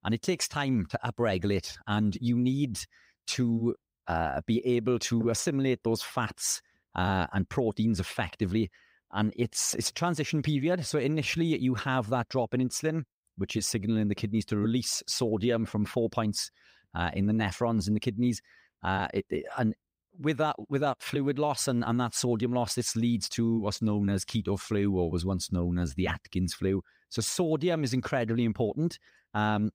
and it takes time to upregulate. And you need to uh, be able to assimilate those fats uh, and proteins effectively. And it's it's a transition period. So initially, you have that drop in insulin, which is signalling the kidneys to release sodium from four points uh, in the nephrons in the kidneys. Uh, it, it, and with that with that fluid loss and, and that sodium loss, this leads to what's known as keto flu, or what was once known as the Atkins flu. So sodium is incredibly important. Um,